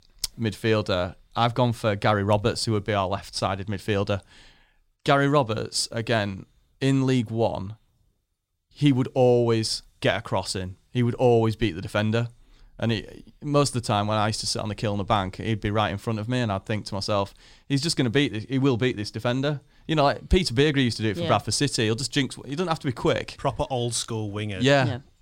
midfielder, I've gone for Gary Roberts, who would be our left-sided midfielder. Gary Roberts again in League One. He would always get a in. He would always beat the defender. And he, most of the time, when I used to sit on the kiln the bank, he'd be right in front of me, and I'd think to myself, he's just going to beat this, he will beat this defender. You know, like Peter Beagre used to do it for yeah. Bradford City, he'll just jinx, he doesn't have to be quick. Proper old school winger. Yeah. yeah.